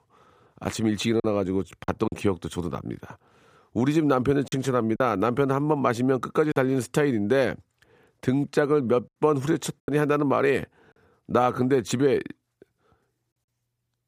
아침 일찍 일어나 가지고 봤던 기억도 저도 납니다. 우리 집 남편은 칭찬합니다. 남편은 한번 마시면 끝까지 달리는 스타일인데 등짝을 몇번 후려쳤더니 한다는 말이 나 근데 집에